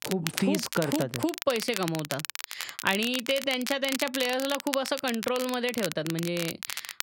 खूप फीस करतात खूप पैसे कमवतात आणि ते त्यांच्या त्यांच्या प्लेयर्सला खूप असं कंट्रोल मध्ये ठेवतात म्हणजे